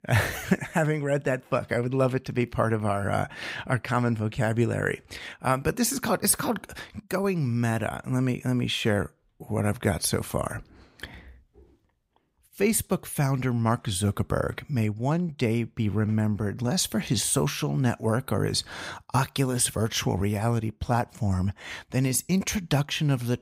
Having read that book, I would love it to be part of our uh, our common vocabulary. Um, but this is called it's called going meta. Let me let me share what I've got so far. Facebook founder Mark Zuckerberg may one day be remembered less for his social network or his Oculus virtual reality platform than his introduction of the